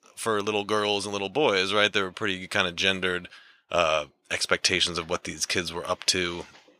for little girls and little boys right they were pretty kind of gendered uh expectations of what these kids were up to